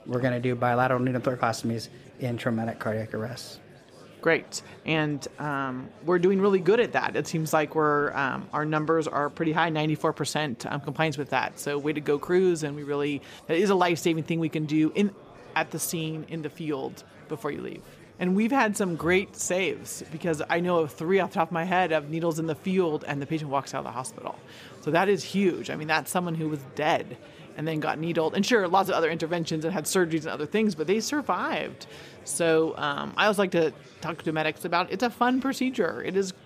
yeah. gonna do bilateral pneumothoracostomies in traumatic cardiac arrests. Great, and um, we're doing really good at that. It seems like we're um, our numbers are pretty high ninety four percent compliance with that. So way to go, cruise and we really that is a life saving thing we can do in at the scene in the field before you leave. And we've had some great saves because I know of three off the top of my head of needles in the field and the patient walks out of the hospital. So that is huge. I mean, that's someone who was dead and then got needled. And sure, lots of other interventions and had surgeries and other things, but they survived. So um, I always like to talk to medics about it. it's a fun procedure. It is